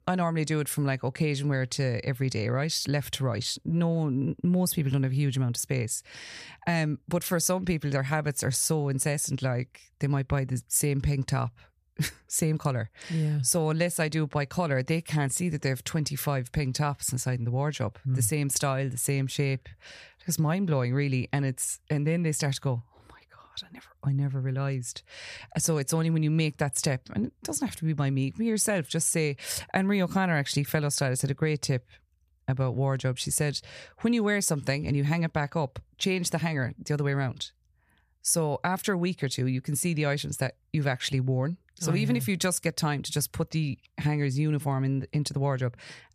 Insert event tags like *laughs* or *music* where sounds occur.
I normally do it from like occasion wear to every day, right, left to right. No, most people don't have a huge amount of space. Um, But for some people, their habits are so incessant, like they might buy the same pink top *laughs* same colour. Yeah. So unless I do it by colour, they can't see that they have twenty five pink tops inside in the wardrobe. Mm. The same style, the same shape. It's mind blowing, really. And it's and then they start to go, Oh my god, I never I never realized. So it's only when you make that step, and it doesn't have to be by me, me yourself, just say and Marie O'Connor actually, fellow stylist, had a great tip about wardrobe. She said, When you wear something and you hang it back up, change the hanger the other way around. So, after a week or two, you can see the items that you've actually worn. So, mm-hmm. even if you just get time to just put the hangers uniform in, into the wardrobe